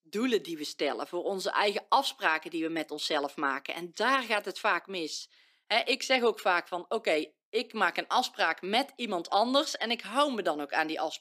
doelen die we stellen. Voor onze eigen afspraken die we met onszelf maken. En daar gaat het vaak mis. He, ik zeg ook vaak van: oké, okay, ik maak een afspraak met iemand anders. En ik hou me dan ook aan die